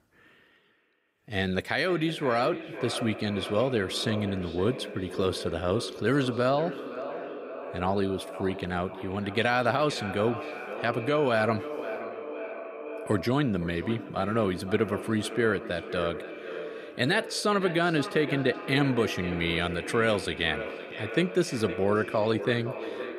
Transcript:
And the coyotes were out this weekend as well. They were singing in the woods pretty close to the house, clear as a bell. And Ollie was freaking out. He wanted to get out of the house and go have a go at them. Or join them, maybe. I don't know. He's a bit of a free spirit, that dog. And that son of a gun has taken to ambushing me on the trails again. I think this is a border collie thing.